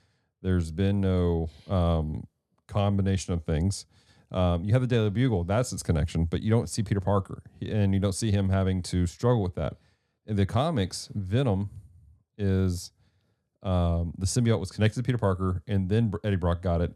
There's been no um, combination of things. Um, you have the Daily Bugle. That's its connection, but you don't see Peter Parker, and you don't see him having to struggle with that. In the comics, Venom is. Um, the symbiote was connected to Peter Parker and then Eddie Brock got it.